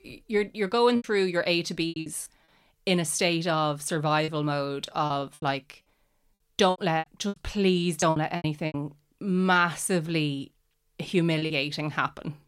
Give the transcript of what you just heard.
you're you're going through your a to b's in a state of survival mode of like don't let just please don't let anything massively humiliating happen